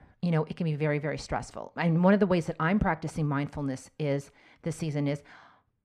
you know it can be very very stressful and one of the ways that i'm practicing mindfulness is this season is